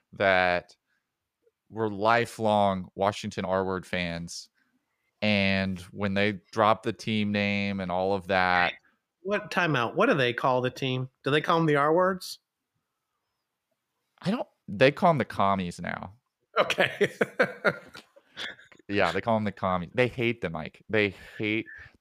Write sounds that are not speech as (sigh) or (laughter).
that were lifelong Washington R word fans, and when they dropped the team name and all of that, all right. what timeout? What do they call the team? Do they call them the R words? I don't. They call them the commies now. Okay. (laughs) Yeah, they call them the commies. They hate them, Mike. They hate.